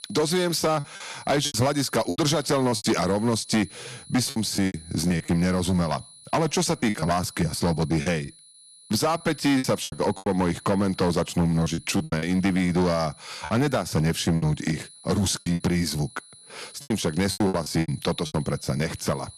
Dozviem sa aj, že z hľadiska udržateľnosti a rovnosti by som si s niekým nerozumela. Ale čo sa týka lásky a slobody, hej. V zápäti sa však okolo mojich komentov začnú množiť čudné individuá a nedá sa nevšimnúť ich ruský prízvuk. S tým však nesúhlasím, toto som predsa nechcela.